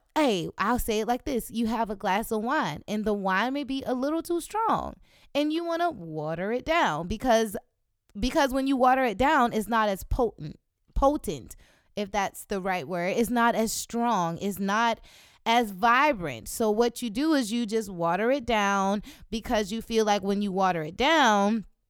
hey i'll say it like this you have a glass of wine and the wine may be a little too strong and you want to water it down because because when you water it down it's not as potent potent if that's the right word it's not as strong it's not as vibrant so what you do is you just water it down because you feel like when you water it down